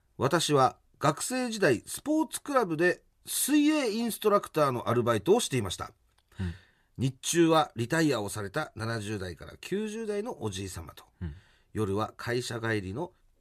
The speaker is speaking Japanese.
はい、私は学生時代スポーツクラブで水泳インストラクターのアルバイトをしていました、うん、日中はリタイアをされた70代から90代のおじい様と、うん、夜は会社帰りの